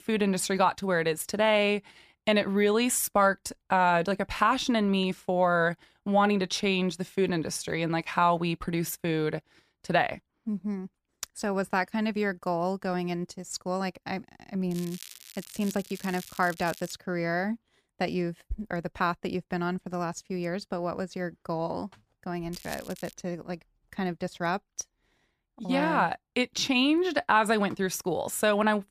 food industry got to where it is today, and it really sparked uh, like a passion in me for wanting to change the food industry and like how we produce food today. Mm-hmm. So was that kind of your goal going into school? Like I, I mean. It seems like you kind of carved out this career that you've or the path that you've been on for the last few years, but what was your goal going into it? Was it to like kind of disrupt? Or... Yeah, it changed as I went through school. So when I